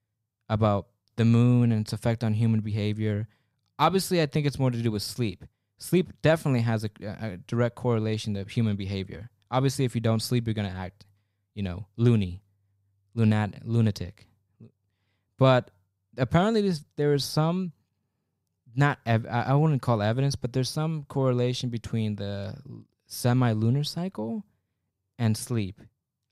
about the moon and its effect on human behavior. Obviously, I think it's more to do with sleep. Sleep definitely has a, a direct correlation to human behavior. Obviously, if you don't sleep, you're going to act, you know, loony lunatic, but apparently this, there is some not ev- I wouldn't call evidence, but there's some correlation between the l- semi lunar cycle and sleep.